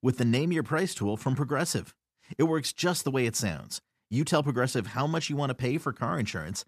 with the Name Your Price tool from Progressive. It works just the way it sounds. You tell Progressive how much you want to pay for car insurance,